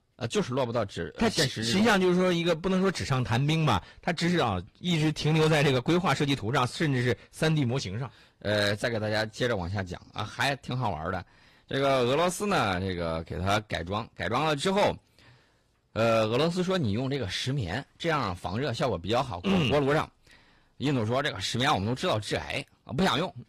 呃，就是落不到纸，現实际上就是说一个不能说纸上谈兵吧，它只是啊一直停留在这个规划设计图上，甚至是三 D 模型上。呃，再给大家接着往下讲啊，还挺好玩的。这个俄罗斯呢，这个给它改装改装了之后，呃，俄罗斯说你用这个石棉，这样防热效果比较好，锅、嗯、炉上。印度说这个石棉我们都知道致癌，不想用